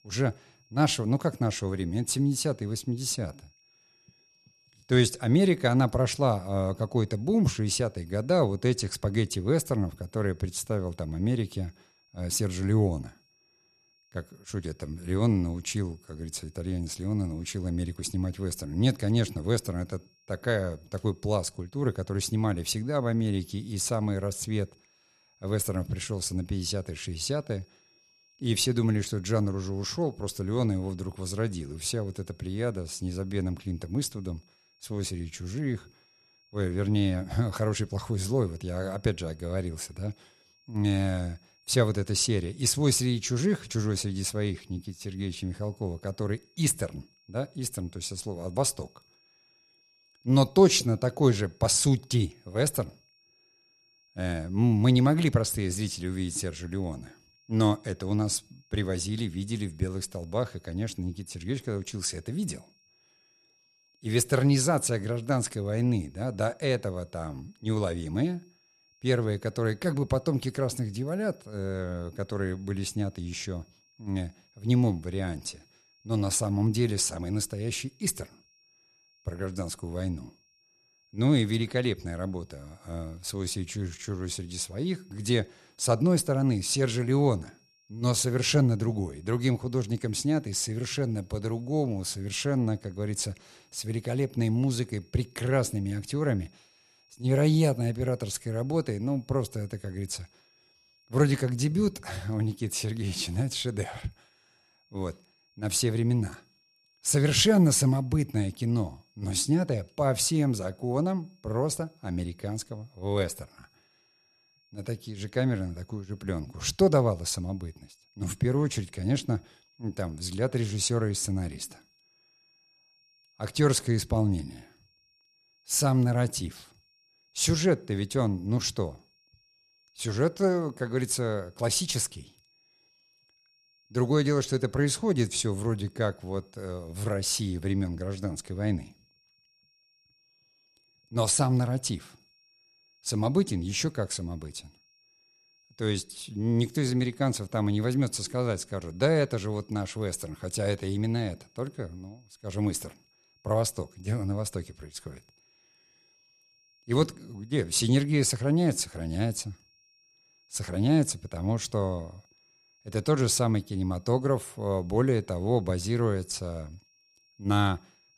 уже нашего, ну как нашего времени, это 70-е и 80-е. То есть Америка, она прошла какой-то бум 60-е годы, вот этих спагетти вестернов, которые представил там Америке Серж Леона как шутят, там, Леон научил, как говорится, итальянец Леона научил Америку снимать вестерн. Нет, конечно, вестерн — это такая, такой пласт культуры, который снимали всегда в Америке, и самый расцвет вестернов пришелся на 50-е, 60-е, и все думали, что Джанр уже ушел, просто Леона его вдруг возродил. И вся вот эта прияда с незабвенным Клинтом Иствудом, с «Восери чужих», ой, вернее, «Хороший, плохой, злой», вот я опять же оговорился, да, вся вот эта серия. И свой среди чужих, чужой среди своих, Никита Сергеевича Михалкова, который истерн, да, истерн, то есть это от слово, от восток. Но точно такой же, по сути, вестерн, мы не могли простые зрители увидеть Сержа Леона, но это у нас привозили, видели в белых столбах, и, конечно, Никита Сергеевич, когда учился, это видел. И вестернизация гражданской войны, да, до этого там неуловимые, Первые, которые как бы потомки красных девалят, которые были сняты еще в немом варианте, но на самом деле самый настоящий истер про гражданскую войну. Ну и великолепная работа в свой среди своих, где с одной стороны Сержа Леона, но совершенно другой, другим художником снятый, совершенно по-другому, совершенно, как говорится, с великолепной музыкой, прекрасными актерами. С невероятной операторской работой, ну, просто это, как говорится, вроде как дебют у Никиты Сергеевича, знаете, да, шедевр. Вот. На все времена. Совершенно самобытное кино, но снятое по всем законам просто американского вестерна. На такие же камеры, на такую же пленку. Что давало самобытность? Ну, в первую очередь, конечно, там взгляд режиссера и сценариста. Актерское исполнение. Сам нарратив. Сюжет-то ведь он, ну что? Сюжет, как говорится, классический. Другое дело, что это происходит все вроде как вот в России времен гражданской войны. Но сам нарратив самобытен еще как самобытен. То есть никто из американцев там и не возьмется сказать, скажут, да это же вот наш вестерн, хотя это именно это, только, ну, скажем, истер, про восток, дело на востоке происходит. И вот где? Синергия сохраняется? Сохраняется. Сохраняется, потому что это тот же самый кинематограф, более того, базируется на